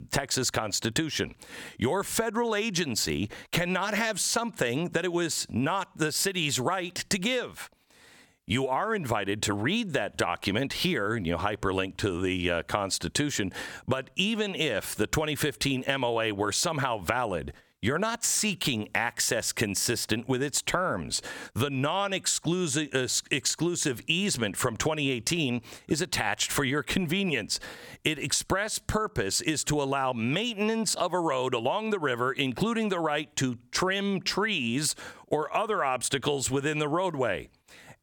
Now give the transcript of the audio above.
Texas Constitution. Your federal agency cannot have something that it was not the city's right to give. You are invited to read that document here, and you hyperlink to the uh, Constitution. But even if the 2015 MOA were somehow valid, you're not seeking access consistent with its terms. The non uh, exclusive easement from 2018 is attached for your convenience. Its express purpose is to allow maintenance of a road along the river, including the right to trim trees or other obstacles within the roadway.